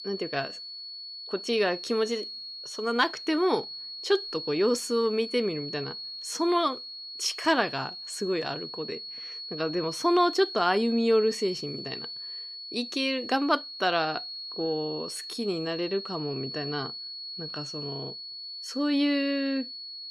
なんていうかこっちが気持ちそんななくてもちょっとこう様子を見てみるみたいなその力がすごいある子でなんかでもそのちょっと歩み寄る精神みたいな生き頑張ったら、こう、好きになれるかも、みたいな、なんかその、そういう